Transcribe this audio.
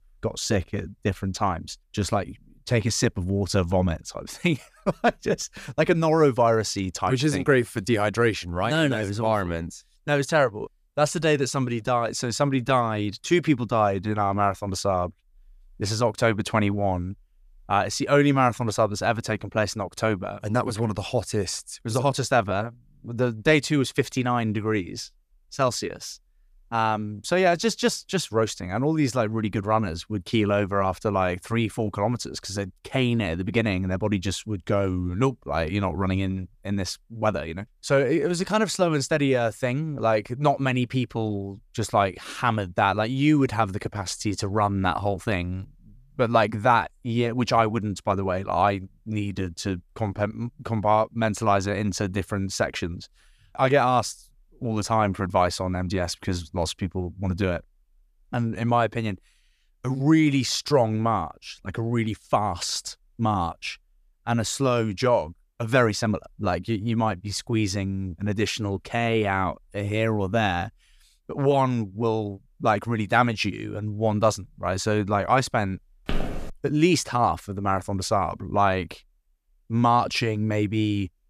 Got sick at different times, just like take a sip of water, vomit type thing. just like a norovirusy type, which thing. isn't great for dehydration, right? No, no it, awful. no, it was terrible. That's the day that somebody died. So somebody died. Two people died in our marathon desab. This is October twenty one. Uh, it's the only marathon desab that's ever taken place in October, and that was one of the hottest. It was it's the so- hottest ever. The day two was fifty nine degrees Celsius. Um, so yeah, just, just, just roasting and all these like really good runners would keel over after like three, four kilometers, cause they'd cane it at the beginning and their body just would go, nope, like you're not running in, in this weather, you know, so it, it was a kind of slow and steady, uh, thing. Like not many people just like hammered that, like you would have the capacity to run that whole thing, but like that yeah, which I wouldn't, by the way, like, I needed to compartmentalize comp- it into different sections, I get asked all the time for advice on MDS because lots of people want to do it, and in my opinion, a really strong march, like a really fast march and a slow jog are very similar like you, you might be squeezing an additional K out here or there, but one will like really damage you and one doesn't right So like I spent at least half of the marathon Basab like marching maybe